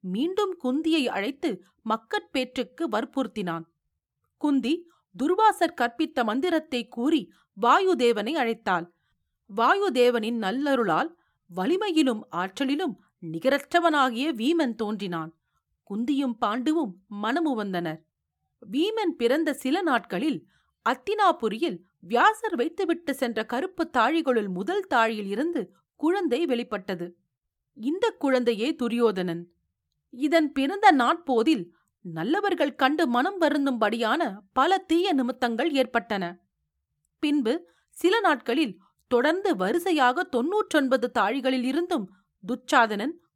மீண்டும் குந்தியை அழைத்து மக்கட்பேற்றுக்கு வற்புறுத்தினான் குந்தி துர்வாசர் கற்பித்த மந்திரத்தை கூறி வாயுதேவனை அழைத்தாள் வாயுதேவனின் நல்லருளால் வலிமையிலும் ஆற்றலிலும் நிகரற்றவனாகிய வீமன் தோன்றினான் குந்தியும் பாண்டுவும் மனமுவந்தனர் வீமன் பிறந்த சில நாட்களில் அத்தினாபுரியில் வியாசர் வைத்துவிட்டு சென்ற கருப்பு தாழிகளுள் முதல் தாழியில் இருந்து குழந்தை வெளிப்பட்டது இந்தக் குழந்தையே துரியோதனன் இதன் பிறந்த நாட்போதில் நல்லவர்கள் கண்டு மனம் வருந்தும்படியான பல தீய நிமித்தங்கள் ஏற்பட்டன பின்பு சில நாட்களில் தொடர்ந்து வரிசையாக தொன்னூற்றொன்பது தாழிகளிலிருந்தும் துச்சாதனன்